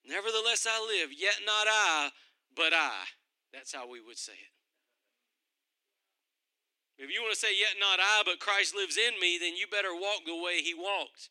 Nevertheless, I live, yet not I, but I. That's how we would say it. If you want to say, yet not I, but Christ lives in me, then you better walk the way he walked